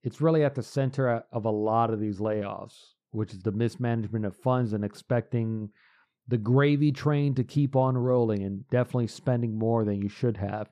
it's really at the center of a lot of these layoffs which is the mismanagement of funds and expecting the gravy train to keep on rolling and definitely spending more than you should have